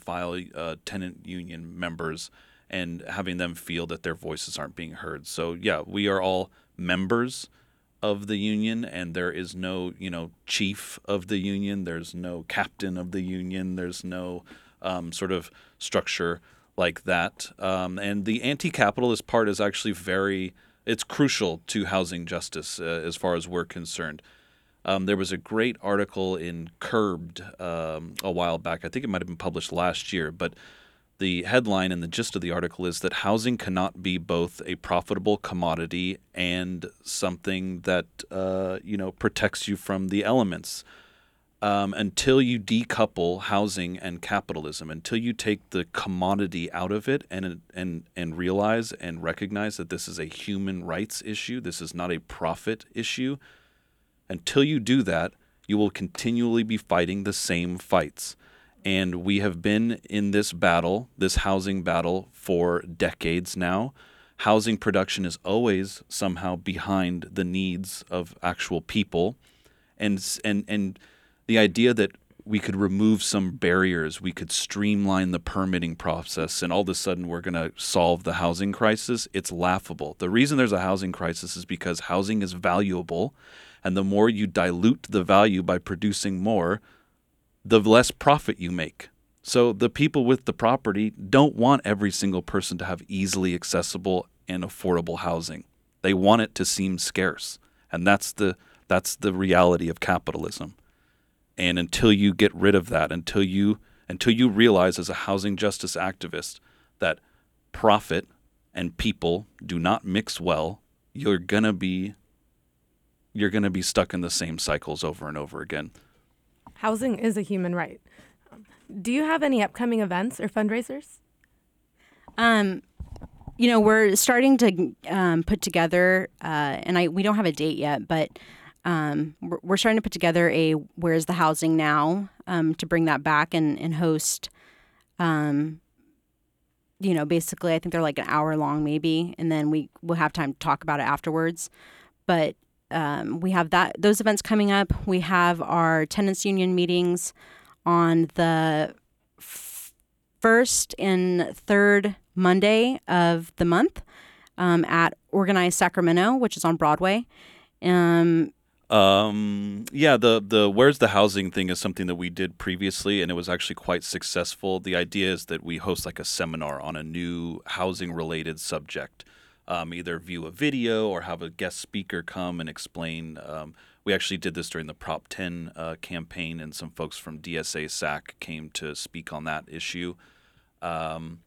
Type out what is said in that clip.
file uh, tenant union members and having them feel that their voices aren't being heard. So, yeah, we are all members. Of the union, and there is no, you know, chief of the union. There's no captain of the union. There's no um, sort of structure like that. Um, and the anti-capitalist part is actually very—it's crucial to housing justice, uh, as far as we're concerned. Um, there was a great article in Curbed um, a while back. I think it might have been published last year, but. The headline and the gist of the article is that housing cannot be both a profitable commodity and something that uh, you know protects you from the elements. Um, until you decouple housing and capitalism, until you take the commodity out of it and and and realize and recognize that this is a human rights issue, this is not a profit issue. Until you do that, you will continually be fighting the same fights. And we have been in this battle, this housing battle, for decades now. Housing production is always somehow behind the needs of actual people. And, and, and the idea that we could remove some barriers, we could streamline the permitting process, and all of a sudden we're going to solve the housing crisis, it's laughable. The reason there's a housing crisis is because housing is valuable. And the more you dilute the value by producing more, the less profit you make so the people with the property don't want every single person to have easily accessible and affordable housing they want it to seem scarce and that's the that's the reality of capitalism and until you get rid of that until you until you realize as a housing justice activist that profit and people do not mix well you're going to be you're going to be stuck in the same cycles over and over again Housing is a human right. Do you have any upcoming events or fundraisers? Um, you know, we're starting to um, put together, uh, and I we don't have a date yet, but um, we're, we're starting to put together a "Where's the Housing Now" um, to bring that back and, and host. Um, you know, basically, I think they're like an hour long, maybe, and then we will have time to talk about it afterwards. But. Um, we have that those events coming up. We have our tenants union meetings on the f- first and third Monday of the month um, at Organized Sacramento, which is on Broadway. Um, um, yeah, the, the where's the housing thing is something that we did previously and it was actually quite successful. The idea is that we host like a seminar on a new housing related subject. Um, either view a video or have a guest speaker come and explain. Um, we actually did this during the Prop 10 uh, campaign, and some folks from DSA SAC came to speak on that issue. Um,